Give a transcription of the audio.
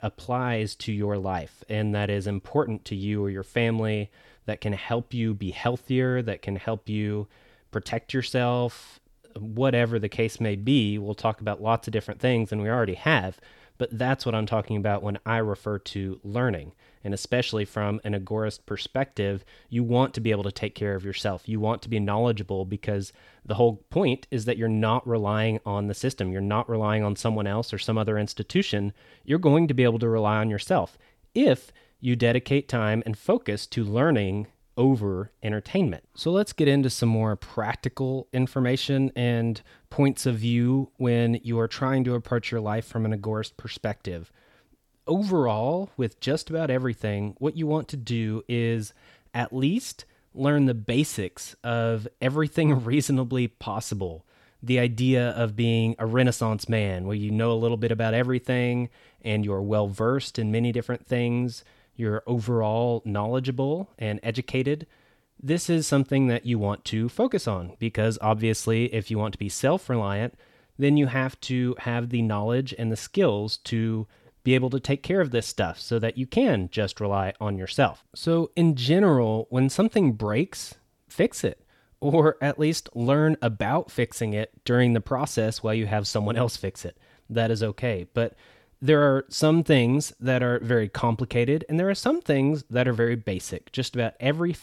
applies to your life and that is important to you or your family that can help you be healthier that can help you protect yourself whatever the case may be we'll talk about lots of different things and we already have but that's what I'm talking about when I refer to learning. And especially from an agorist perspective, you want to be able to take care of yourself. You want to be knowledgeable because the whole point is that you're not relying on the system, you're not relying on someone else or some other institution. You're going to be able to rely on yourself if you dedicate time and focus to learning. Over entertainment. So let's get into some more practical information and points of view when you are trying to approach your life from an agorist perspective. Overall, with just about everything, what you want to do is at least learn the basics of everything reasonably possible. The idea of being a Renaissance man, where you know a little bit about everything and you're well versed in many different things you're overall knowledgeable and educated. This is something that you want to focus on because obviously if you want to be self-reliant, then you have to have the knowledge and the skills to be able to take care of this stuff so that you can just rely on yourself. So in general, when something breaks, fix it or at least learn about fixing it during the process while you have someone else fix it. That is okay, but there are some things that are very complicated, and there are some things that are very basic. Just about every